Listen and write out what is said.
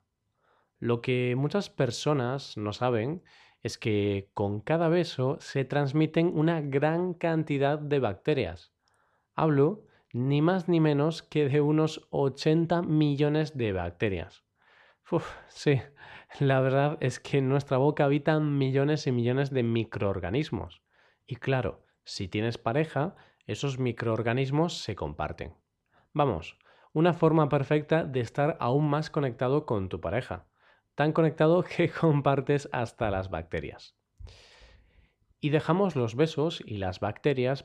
Lo que muchas personas no saben es que con cada beso se transmiten una gran cantidad de bacterias. Hablo ni más ni menos que de unos 80 millones de bacterias. Uf, sí, la verdad es que en nuestra boca habitan millones y millones de microorganismos. Y claro, si tienes pareja, esos microorganismos se comparten. Vamos, una forma perfecta de estar aún más conectado con tu pareja. Tan conectado que compartes hasta las bacterias. Y dejamos los besos y las bacterias